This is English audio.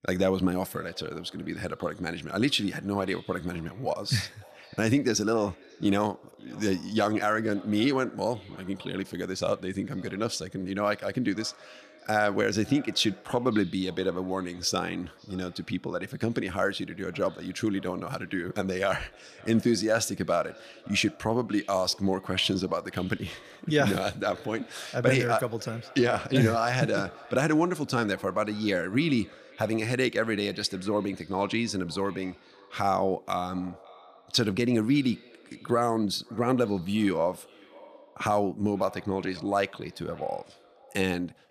Like, that was my offer letter that was going to be the head of product management. I literally had no idea what product management was. And I think there's a little, you know, the young, arrogant me went, well, I can clearly figure this out. They think I'm good enough. So I can, you know, I, I can do this. Uh, whereas I think it should probably be a bit of a warning sign, you know, to people that if a company hires you to do a job that you truly don't know how to do, and they are enthusiastic about it, you should probably ask more questions about the company. Yeah. You know, at that point. I've but been hey, here a couple of times. Yeah. you know, I had a, but I had a wonderful time there for about a year, really having a headache every day at just absorbing technologies and absorbing how, um sort of getting a really ground ground level view of how mobile technology is likely to evolve and